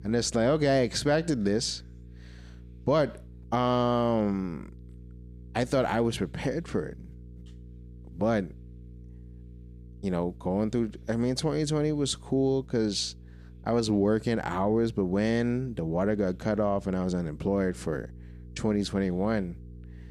And it's like okay, I expected this, but um, I thought I was prepared for it. But you know, going through—I mean, 2020 was cool because I was working hours. But when the water got cut off and I was unemployed for 2021,